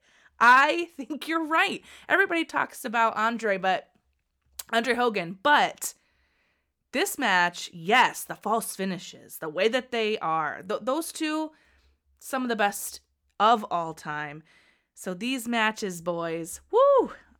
I think you're right. Everybody talks about Andre, but Andre Hogan. But this match, yes, the false finishes, the way that they are, th- those two, some of the best of all time. So these matches, boys, woo,